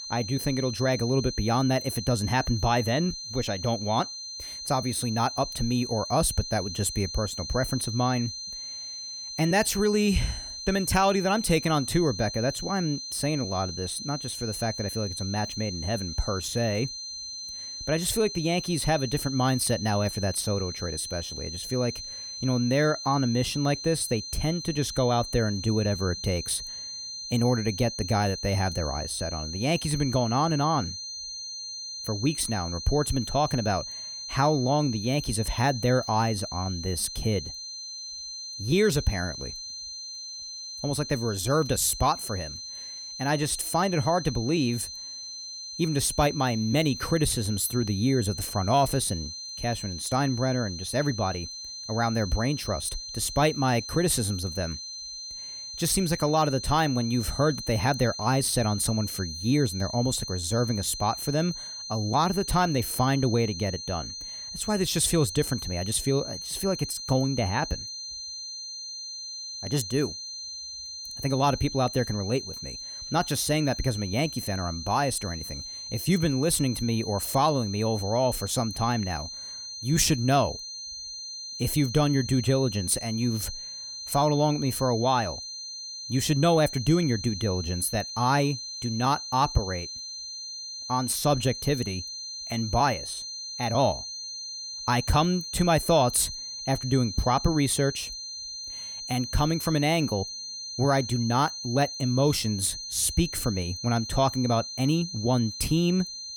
I do think it'll drag a little bit beyond that if it doesn't happen by then, which I don't want. It's obviously not up to me or us, but that would just be a personal preference of mine. And that's really the mentality that I'm taking on too, Rebecca. That's why I'm saying a lot of this, not just for the fact that I feel like it's a match made in heaven per se, but I just feel like the Yankees have a different mindset now after that Soto trade, especially. I just feel like, you know, when they're on a mission like this, they tend to just go out there and do whatever it takes in order to get the guy that they have their eyes set on. The Yankees have been going on and on for weeks now, and reports have been talking about how long the Yankees have had their eyes on this kid. Years, apparently. Almost like they've reserved a spot for him. And I just find it hard to believe, even despite my many criticisms through the years of the front office and Cashman and Steinbrenner and just everybody around their brain trust, despite my criticisms of them. It just seems like a lot of the time when you've heard that they had their eyes set on someone for years and they're almost like reserving a spot for them, a lot of the time they find a way to get it done. That's why this just feels different to me. I just feel I just feel like it's going to happen. I just do. I think a lot of people out there can relate with me. I'm not just saying that because I'm a Yankee fan or I'm biased or anything. If you've been listening to me or following me overall for some time now, you should know. If you've done your due diligence and you've followed along with me for a while, you should know after doing your due diligence that I do not operate on subjectivity and bias at all. I come to my thoughts after doing proper research and coming from an angle where I do not let emotions speak for me when I'm talking about any one team,